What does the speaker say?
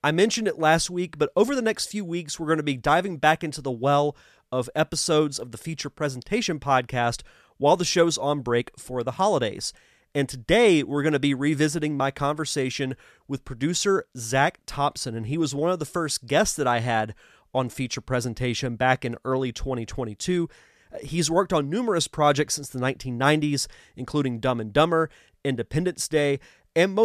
I mentioned it last week, but over the next few weeks, we're going to be diving back into the well of episodes of the feature presentation podcast while the show's on break for the holidays. And today, we're going to be revisiting my conversation with producer Zach Thompson. And he was one of the first guests that I had on feature presentation back in early 2022 he's worked on numerous projects since the 1990s including dumb and dumber independence day and